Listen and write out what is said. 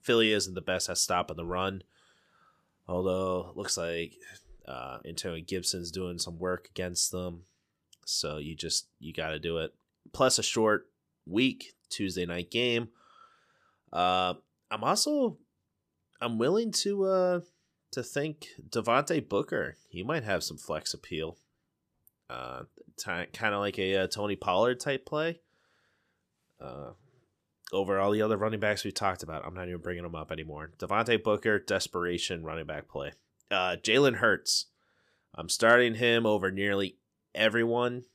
Philly isn't the best at stopping the run, although looks like. Uh, and Tony Gibson's doing some work against them, so you just you got to do it. Plus a short week Tuesday night game. Uh, I'm also I'm willing to uh to think Devontae Booker he might have some flex appeal, uh, t- kind of like a uh, Tony Pollard type play. Uh, over all the other running backs we talked about, I'm not even bringing them up anymore. Devontae Booker desperation running back play. Uh, Jalen Hurts, I'm starting him over nearly everyone